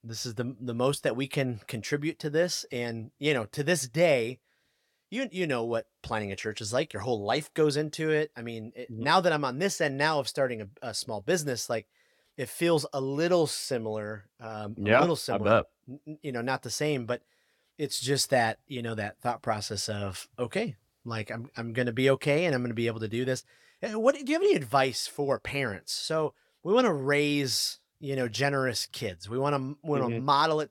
this is the, the most that we can contribute to this. And, you know, to this day, you, you know what planning a church is like your whole life goes into it I mean it, yeah. now that I'm on this end now of starting a, a small business like it feels a little similar um, yeah, a little similar you know not the same but it's just that you know that thought process of okay like I'm, I'm going to be okay and I'm going to be able to do this what, do you have any advice for parents so we want to raise you know generous kids we want to want to model